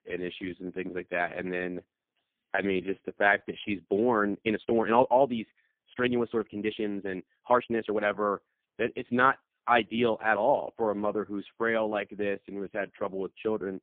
and issues and things like that, and then. I mean, just the fact that she's born in a storm and all, all these strenuous sort of conditions and harshness or whatever, that it's not ideal at all for a mother who's frail like this and who has had trouble with children.